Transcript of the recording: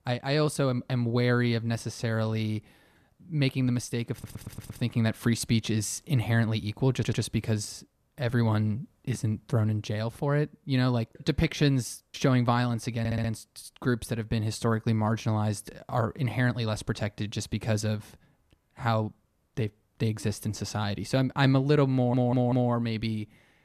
I, I also am, am wary of necessarily making the mistake of thinking that free speech is inherently equal just because everyone isn't thrown in jail for it. You know, like, depictions showing violence against groups that have been historically marginalized are inherently less protected just because of how they they exist in society. So I'm I'm a little more maybe